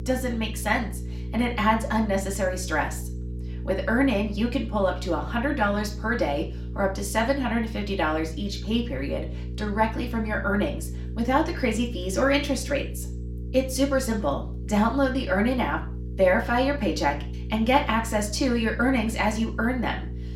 doesn't make sense and it adds unnecessary stress. With EarnIn, you can pull up to $100 per day or up to $750 each pay period directly from your earnings without the crazy fees or interest rates. It's super simple. Download the EarnIn app verify your paycheck and get access to your earnings as you earn them